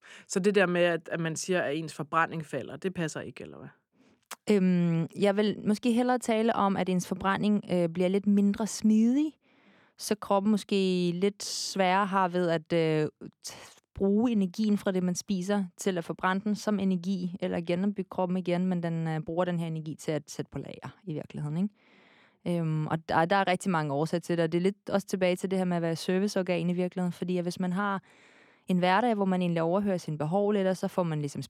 så det der med, at man siger, at ens forbrænding falder, det passer ikke, eller hvad? Øhm, jeg vil måske hellere tale om, at ens forbrænding øh, bliver lidt mindre smidig, så kroppen måske lidt sværere har ved at øh, t- bruge energien fra det, man spiser, til at forbrænde den som energi, eller genopbygge kroppen igen, men den øh, bruger den her energi til at sætte på lager i virkeligheden, ikke? Øhm, og der, der, er rigtig mange årsager til det, og det er lidt også tilbage til det her med at være serviceorgan i virkeligheden, fordi at hvis man har en hverdag, hvor man egentlig overhører sine behov lidt, og så får man ligesom